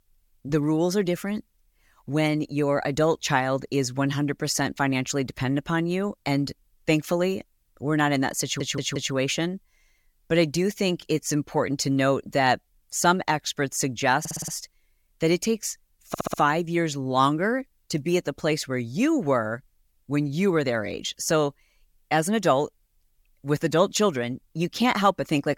The rules are different when your adult child is 100% financially dependent upon you. And thankfully, we're not in that situation. But I do think it's important to note that some experts suggest that it takes five years longer to be at the place where you were when you were their age. So as an adult, with adult children, you can't help but think,